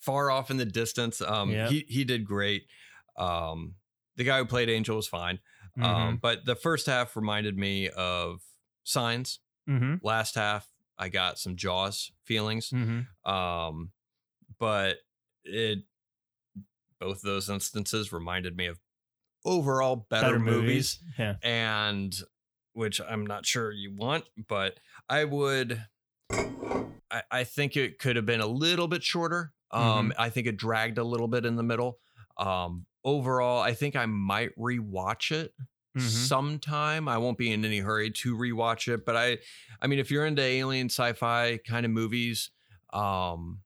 far off in the distance. Um yeah. he he did great. Um, the guy who played Angel was fine. Mm-hmm. Um, but the first half reminded me of Signs, mm-hmm. last half. I got some Jaws feelings. Mm-hmm. Um, but it both those instances reminded me of overall better, better movies, movies yeah. and which I'm not sure you want, but I would I, I think it could have been a little bit shorter. Um, mm-hmm. I think it dragged a little bit in the middle. Um, overall, I think I might rewatch it. Mm-hmm. sometime i won't be in any hurry to rewatch it but i i mean if you're into alien sci-fi kind of movies um